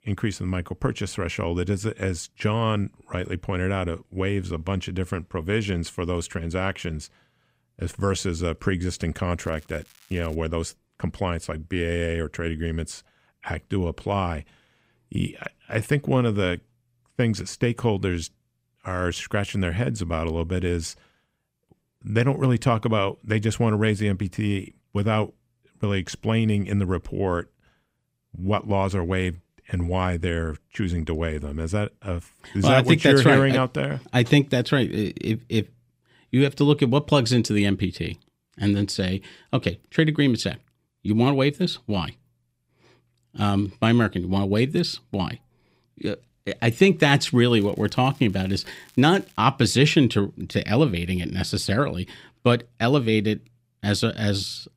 Increase in the micro purchase threshold. It is, as John rightly pointed out, it waives a bunch of different provisions for those transactions as versus a pre existing contract that, you know, where those compliance like BAA or trade agreements act do apply. I think one of the things that stakeholders are scratching their heads about a little bit is they don't really talk about, they just want to raise the MPT without really explaining in the report what laws are waived. And why they're choosing to weigh them is that a, is well, that I think what you're that's hearing right. out there? I think that's right. If, if you have to look at what plugs into the MPT and then say, okay, trade agreement set, you want to waive this? Why? Um, By American, you want to waive this? Why? I think that's really what we're talking about is not opposition to to elevating it necessarily, but elevate it as a, as